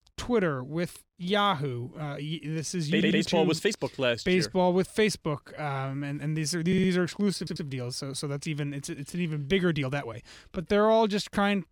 Twitter with Yahoo. Uh, this is YouTube. Baseball was Facebook last baseball year. Baseball with Facebook, um, and, and these are these are exclusive deals. So so that's even it's it's an even bigger deal that way. But they're all just trying.